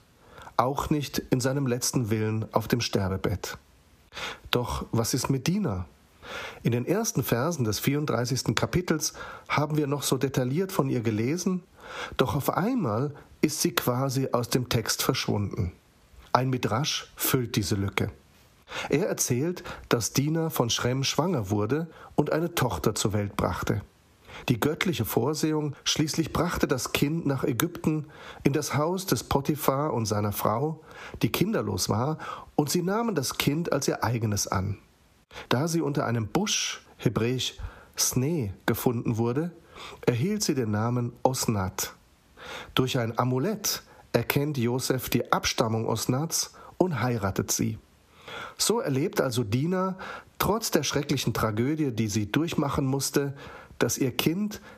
auch nicht in seinem letzten Willen auf dem Sterbebett. Doch was ist mit Dina? In den ersten Versen des 34. Kapitels haben wir noch so detailliert von ihr gelesen, doch auf einmal ist sie quasi aus dem Text verschwunden. Ein Midrasch füllt diese Lücke. Er erzählt, dass Diener von Schrem schwanger wurde und eine Tochter zur Welt brachte. Die göttliche Vorsehung schließlich brachte das Kind nach Ägypten in das Haus des Potiphar und seiner Frau, die kinderlos war, und sie nahmen das Kind als ihr eigenes an. Da sie unter einem Busch, Hebräisch Sne, gefunden wurde, erhielt sie den Namen Osnat. Durch ein Amulett erkennt Josef die Abstammung Osnats und heiratet sie. So erlebt also Dina, trotz der schrecklichen Tragödie, die sie durchmachen musste, dass ihr Kind